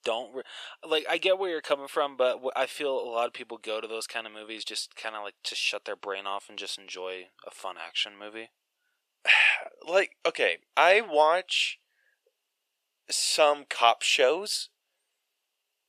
don't re- like I get where you're coming from, but I feel a lot of people go to those kind of movies just kind of like to shut their brain off and just enjoy a fun action movie. like, okay, I watch some cop shows.